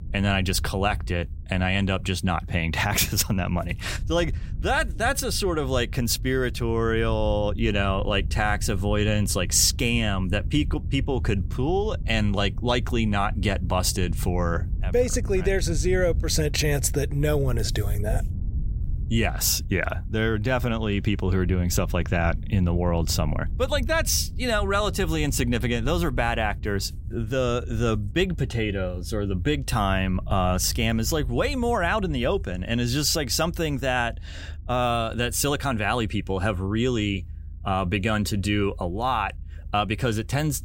and then I just collect it, and I end up just not paying taxes on that money. So, like that—that's a sort of like conspiratorial, you know, like tax avoidance, like scam that people people could pull and like likely not get busted for. Ever, Basically, right? there's a zero percent chance that no one is doing that. Yes, yeah, there are definitely people who are doing stuff like that in the world somewhere. But like that's you know relatively insignificant. Those are bad actors. the The big potatoes or the big time uh, scam is like way more out in the open, and is just like something that uh, that Silicon Valley people have really uh, begun to do a lot uh, because it tends